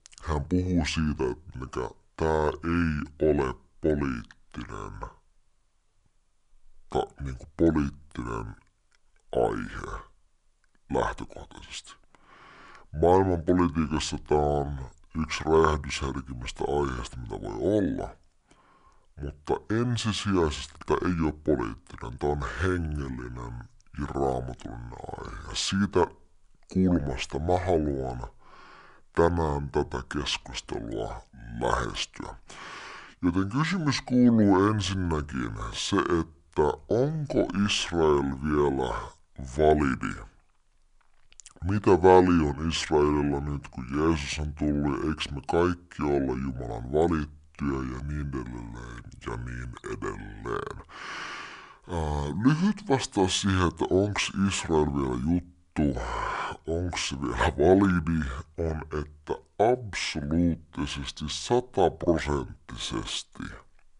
hän puhuu siitä, että tämä ei ole poliittinen, ta, niin kuin poliittinen aihe lähtökohtaisesti. Maailman politiikassa tämä on yksi räjähdysherkimistä aiheista, mitä voi olla, mutta ensisijaisesti tämä ei ole poliittinen. Tämä on hengellinen ja raamatullinen aihe. Ja siitä kulmasta mä haluan tänään tätä keskustelua lähestyä. Joten kysymys kuuluu ensinnäkin se, että onko Israel vielä validi? Mitä väliä on Israelilla nyt, kun Jeesus on tullut, ja eikö me kaikki olla Jumalan valittuja ja niin edelleen ja niin edelleen? Ää, lyhyt vastaus siihen, että onko Israel vielä juttu, onko se vielä validi, on, että absoluuttisesti, sataprosenttisesti,